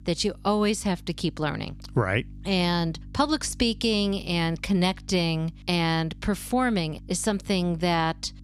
that you always have to keep learning. Right. And public speaking and connecting and performing is something that